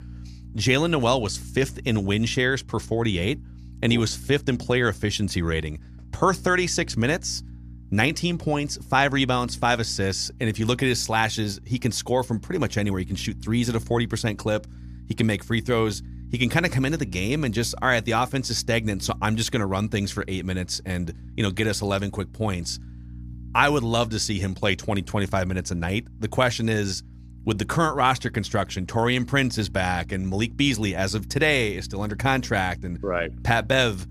Jalen Noel was fifth in win shares per 48, and he was fifth in player efficiency rating per 36 minutes, 19 points, five rebounds, five assists, and if you look at his slashes, he can score from pretty much anywhere. He can shoot threes at a 40% clip he can make free throws he can kind of come into the game and just all right the offense is stagnant so i'm just going to run things for 8 minutes and you know get us 11 quick points i would love to see him play 20 25 minutes a night the question is with the current roster construction torian prince is back and malik beasley as of today is still under contract and right. pat bev